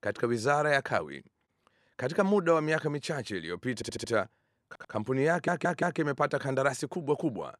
katika wizara ya kawi katika muda wa miaka michache iliyopita kampuni yake imepata kandarasi kubwa kubwa